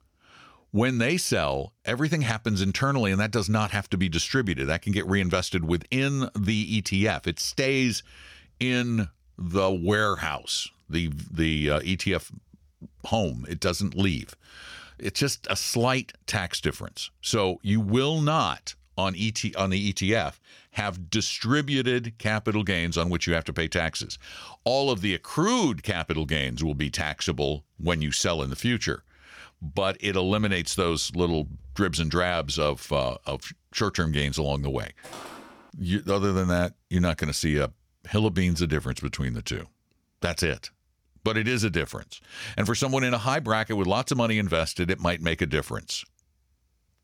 when they sell everything happens internally and that does not have to be distributed. that can get reinvested within the ETF. It stays in the warehouse the, the uh, ETF home it doesn't leave. It's just a slight tax difference. so you will not. On, ET- on the ETF, have distributed capital gains on which you have to pay taxes. All of the accrued capital gains will be taxable when you sell in the future, but it eliminates those little dribs and drabs of, uh, of short term gains along the way. You, other than that, you're not going to see a hill of beans of difference between the two. That's it. But it is a difference. And for someone in a high bracket with lots of money invested, it might make a difference.